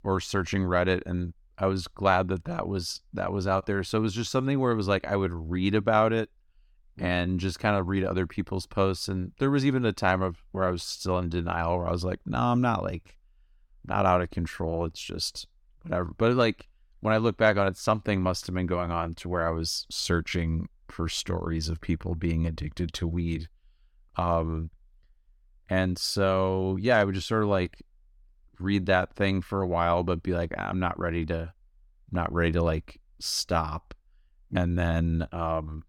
or searching reddit and i was glad that that was that was out there so it was just something where it was like i would read about it and just kind of read other people's posts and there was even a time of where i was still in denial where i was like no i'm not like not out of control it's just whatever but like when i look back on it something must have been going on to where i was searching for stories of people being addicted to weed um and so yeah i would just sort of like read that thing for a while but be like i'm not ready to i'm not ready to like stop and then um